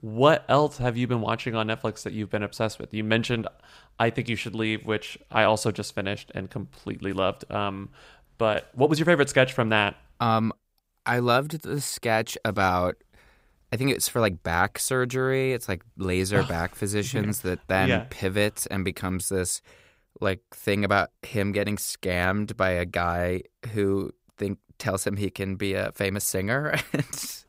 What else have you been watching on Netflix that you've been obsessed with? You mentioned I Think You Should Leave, which I also just finished and completely loved. Um, but what was your favorite sketch from that? Um, I loved the sketch about. I think it's for like back surgery. It's like laser oh, back physicians yeah. that then yeah. pivots and becomes this like thing about him getting scammed by a guy who think tells him he can be a famous singer. and, yeah.